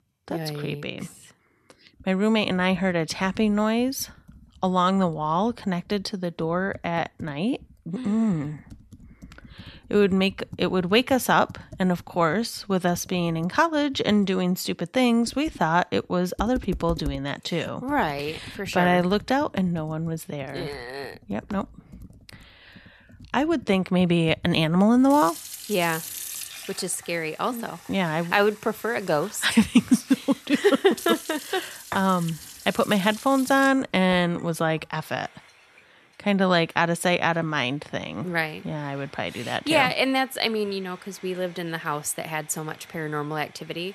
That's Yikes. creepy. My roommate and I heard a tapping noise along the wall, connected to the door at night. Mm-mm. It would make it would wake us up, and of course, with us being in college and doing stupid things, we thought it was other people doing that too. Right, for sure. But I looked out, and no one was there. Yeah. Yep, nope. I would think maybe an animal in the wall. Yeah. Which is scary, also. Yeah. I, I would prefer a ghost. I think so too. um, I put my headphones on and was like, F it. Kind of like out of sight, out of mind thing, right? Yeah, I would probably do that. Too. Yeah, and that's, I mean, you know, because we lived in the house that had so much paranormal activity.